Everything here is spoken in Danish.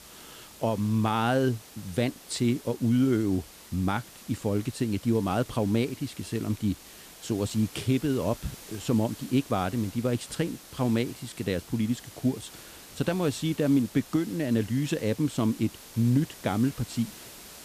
og meget vant til at udøve magt i Folketinget. De var meget pragmatiske, selvom de så at sige kæppede op, som om de ikke var det, men de var ekstremt pragmatiske i deres politiske kurs. Så der må jeg sige, at min begyndende analyse af dem som et nyt gammelt parti,